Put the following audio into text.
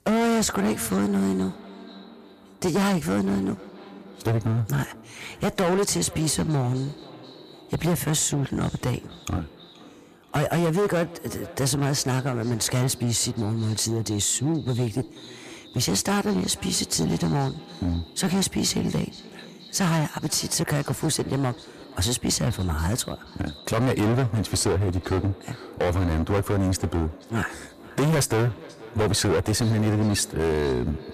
oh, jeg har da ikke fået noget endnu det, Jeg har ikke fået noget endnu Slet ikke noget? Nej, jeg er dårlig til at spise om morgenen Jeg bliver først sulten op i dagen Nej. Og, og jeg ved godt, at der er så meget snak om, at man skal spise sit morgenmåltid, og det er super vigtigt. Hvis jeg starter med at spise tidligt om morgenen, mm. så kan jeg spise hele dagen. Ja. Så har jeg appetit, så kan jeg gå fuldstændig op. og så spiser jeg for meget, tror jeg. Ja. Klokken er 11, mens vi sidder her i dit køkken, ja. overfor hinanden. Du har ikke fået en eneste bid. Nej. Det her sted, hvor vi sidder, det er simpelthen et af de mest